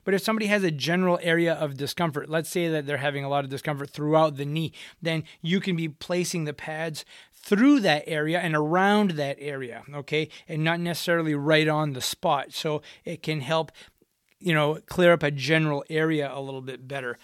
But if somebody has a general area of discomfort, let's say that they're having a lot of discomfort throughout the knee, then you can be placing the pads. Through that area and around that area, okay, and not necessarily right on the spot. So it can help, you know, clear up a general area a little bit better.